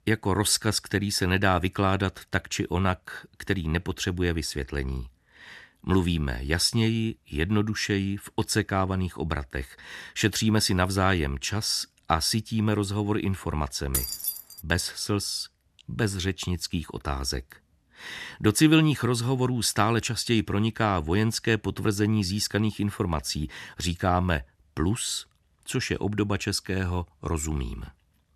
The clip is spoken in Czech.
jako rozkaz, který se nedá vykládat tak či onak, který nepotřebuje vysvětlení. Mluvíme jasněji, jednodušeji, v ocekávaných obratech. Šetříme si navzájem čas a sytíme rozhovor informacemi. Bez slz, bez řečnických otázek. Do civilních rozhovorů stále častěji proniká vojenské potvrzení získaných informací. Říkáme plus, což je obdoba českého rozumím.